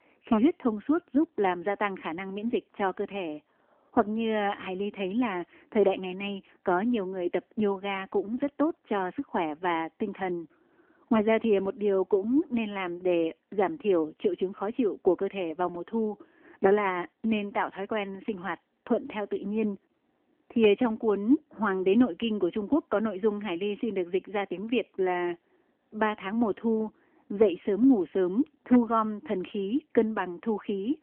khí huyết thông suốt giúp làm gia tăng khả năng miễn dịch cho cơ thể hoặc như Hải Ly thấy là thời đại ngày nay có nhiều người tập yoga cũng rất tốt cho sức khỏe và tinh thần. Ngoài ra thì một điều cũng nên làm để giảm thiểu triệu chứng khó chịu của cơ thể vào mùa thu đó là nên tạo thói quen sinh hoạt thuận theo tự nhiên. Thì trong cuốn Hoàng đế nội kinh của Trung Quốc có nội dung Hải Ly xin được dịch ra tiếng Việt là 3 tháng mùa thu, dậy sớm ngủ sớm, thu gom thần khí, cân bằng thu khí,